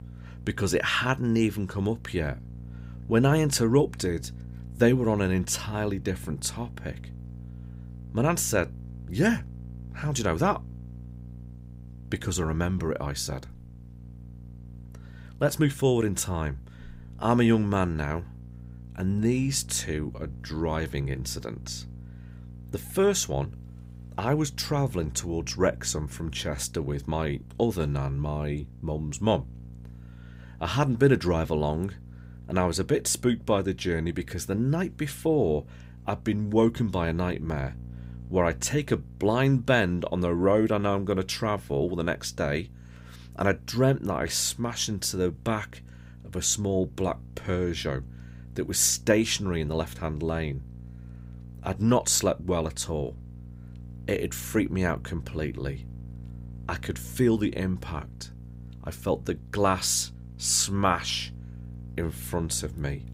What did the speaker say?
because it hadn't even come up yet when i interrupted they were on an entirely different topic my aunt said yeah how do you know that because i remember it i said let's move forward in time i'm a young man now and these two are driving incidents the first one, I was travelling towards Wrexham from Chester with my other nan, my mum's mum. I hadn't been a driver long, and I was a bit spooked by the journey because the night before, I'd been woken by a nightmare where I take a blind bend on the road I know I'm going to travel the next day and I dreamt that I smashed into the back of a small black Peugeot that was stationary in the left-hand lane. I'd not slept well at all. It had freaked me out completely. I could feel the impact. I felt the glass smash in front of me.